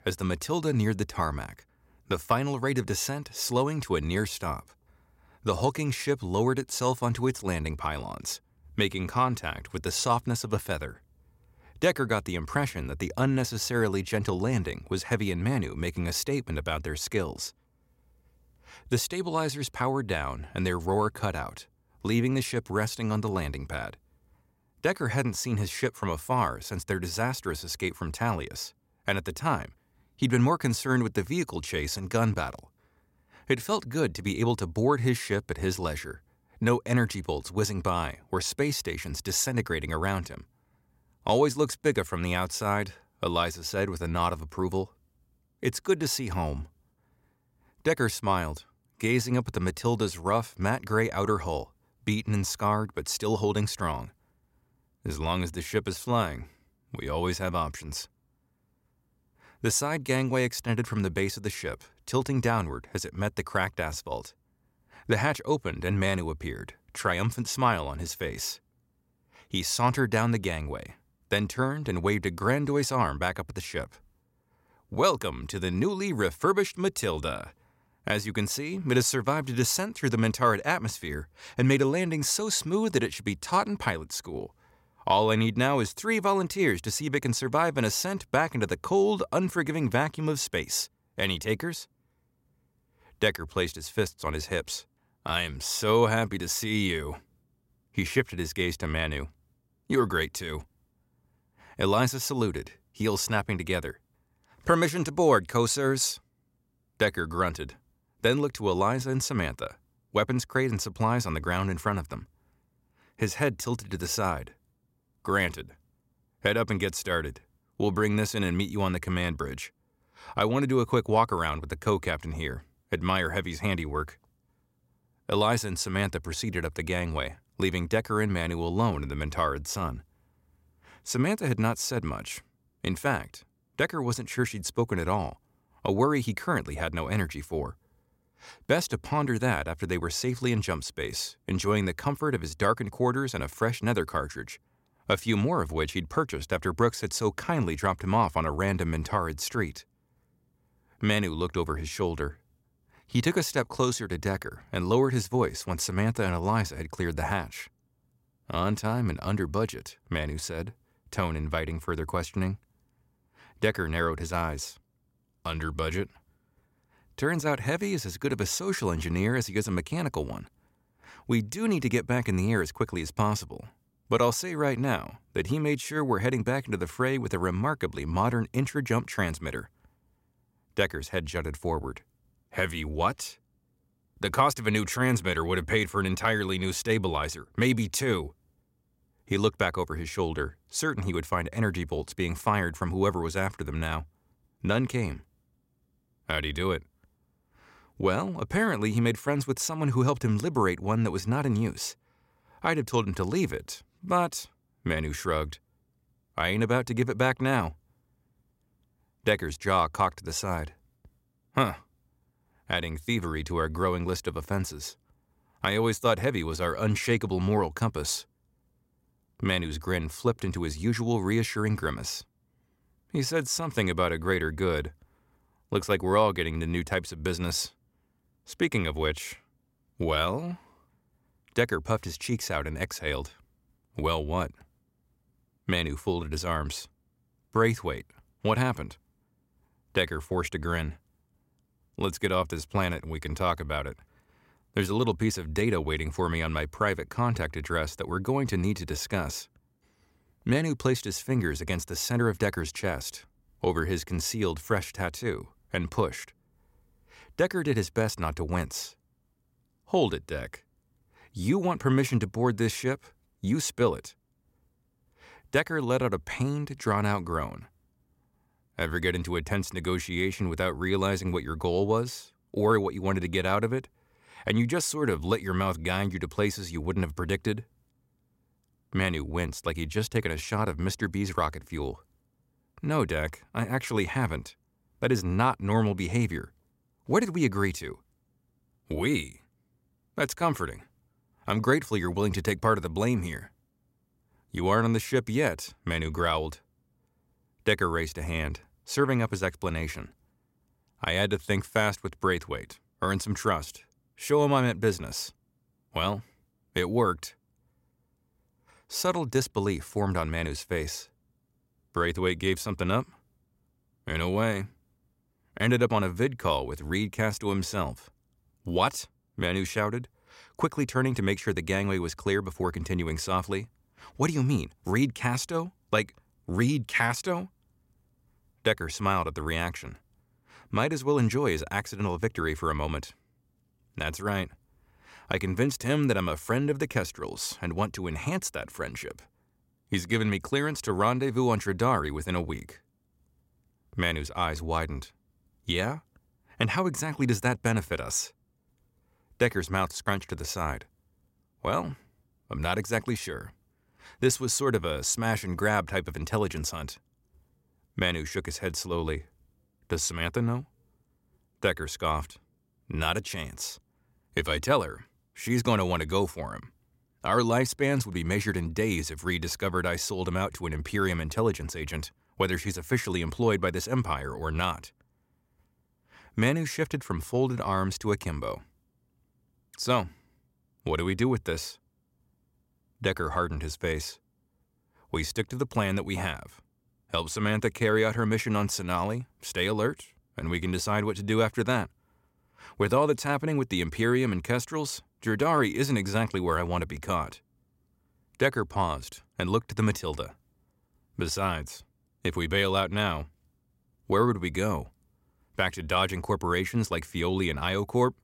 as the Matilda neared the tarmac, the final rate of descent slowing to a near stop. The hulking ship lowered itself onto its landing pylons, making contact with the softness of a feather. Decker got the impression that the unnecessarily gentle landing was heavy, and Manu making a statement about their skills. The stabilizers powered down and their roar cut out, leaving the ship resting on the landing pad. Decker hadn't seen his ship from afar since their disastrous escape from Talias, and at the time, he'd been more concerned with the vehicle chase and gun battle. It felt good to be able to board his ship at his leisure, no energy bolts whizzing by or space stations disintegrating around him. "Always looks bigger from the outside," Eliza said with a nod of approval. "It's good to see home." Decker smiled, gazing up at the Matilda's rough, matte gray outer hull, beaten and scarred but still holding strong. As long as the ship is flying, we always have options. The side gangway extended from the base of the ship, tilting downward as it met the cracked asphalt. The hatch opened, and Manu appeared, a triumphant smile on his face. He sauntered down the gangway, then turned and waved a grandiose arm back up at the ship. Welcome to the newly refurbished Matilda. As you can see, it has survived a descent through the Mentara atmosphere and made a landing so smooth that it should be taught in pilot school. All I need now is three volunteers to see if it can survive an ascent back into the cold, unforgiving vacuum of space. Any takers? Decker placed his fists on his hips. I'm so happy to see you. He shifted his gaze to Manu. You're great too. Eliza saluted, heels snapping together. Permission to board, co Decker grunted, then looked to Eliza and Samantha, weapons crate and supplies on the ground in front of them. His head tilted to the side. Granted. Head up and get started. We'll bring this in and meet you on the command bridge. I want to do a quick walk around with the co captain here. Admire Heavy's handiwork. Eliza and Samantha proceeded up the gangway, leaving Decker and Manuel alone in the mentared sun. Samantha had not said much. In fact, Decker wasn't sure she'd spoken at all, a worry he currently had no energy for. Best to ponder that after they were safely in jump space, enjoying the comfort of his darkened quarters and a fresh nether cartridge a few more of which he'd purchased after Brooks had so kindly dropped him off on a random and street. Manu looked over his shoulder. He took a step closer to Decker and lowered his voice once Samantha and Eliza had cleared the hatch. On time and under budget, Manu said, tone inviting further questioning. Decker narrowed his eyes. Under budget? Turns out Heavy is as good of a social engineer as he is a mechanical one. We do need to get back in the air as quickly as possible. But I'll say right now that he made sure we're heading back into the fray with a remarkably modern intra jump transmitter. Decker's head jutted forward. Heavy what? The cost of a new transmitter would have paid for an entirely new stabilizer, maybe two. He looked back over his shoulder, certain he would find energy bolts being fired from whoever was after them now. None came. How'd he do it? Well, apparently he made friends with someone who helped him liberate one that was not in use. I'd have told him to leave it. But, Manu shrugged, I ain't about to give it back now. Decker's jaw cocked to the side. Huh. Adding thievery to our growing list of offenses. I always thought heavy was our unshakable moral compass. Manu's grin flipped into his usual reassuring grimace. He said something about a greater good. Looks like we're all getting to new types of business. Speaking of which, well? Decker puffed his cheeks out and exhaled. Well, what? Manu folded his arms. Braithwaite, what happened? Decker forced a grin. Let's get off this planet and we can talk about it. There's a little piece of data waiting for me on my private contact address that we're going to need to discuss. Manu placed his fingers against the center of Decker's chest, over his concealed fresh tattoo, and pushed. Decker did his best not to wince. Hold it, Deck. You want permission to board this ship? You spill it. Decker let out a pained, drawn out groan. Ever get into a tense negotiation without realizing what your goal was, or what you wanted to get out of it, and you just sort of let your mouth guide you to places you wouldn't have predicted? Manu winced like he'd just taken a shot of Mr. B's rocket fuel. No, Deck, I actually haven't. That is not normal behavior. What did we agree to? We? That's comforting. I'm grateful you're willing to take part of the blame here. You aren't on the ship yet, Manu growled. Decker raised a hand, serving up his explanation. I had to think fast with Braithwaite, earn some trust, show him I meant business. Well, it worked. Subtle disbelief formed on Manu's face. Braithwaite gave something up? In a way. I ended up on a vid call with Reed Casto himself. What? Manu shouted. Quickly turning to make sure the gangway was clear before continuing softly, What do you mean, Reed Casto? Like, Reed Casto? Decker smiled at the reaction. Might as well enjoy his accidental victory for a moment. That's right. I convinced him that I'm a friend of the Kestrels and want to enhance that friendship. He's given me clearance to rendezvous on Tridari within a week. Manu's eyes widened. Yeah? And how exactly does that benefit us? Decker's mouth scrunched to the side. Well, I'm not exactly sure. This was sort of a smash and grab type of intelligence hunt. Manu shook his head slowly. Does Samantha know? Decker scoffed. Not a chance. If I tell her, she's going to want to go for him. Our lifespans would be measured in days if Reed discovered I sold him out to an Imperium intelligence agent, whether she's officially employed by this Empire or not. Manu shifted from folded arms to akimbo. So, what do we do with this? Decker hardened his face. We stick to the plan that we have help Samantha carry out her mission on Sonali, stay alert, and we can decide what to do after that. With all that's happening with the Imperium and Kestrels, Jurdari isn't exactly where I want to be caught. Decker paused and looked at the Matilda. Besides, if we bail out now, where would we go? Back to dodging corporations like Fioli and Iocorp?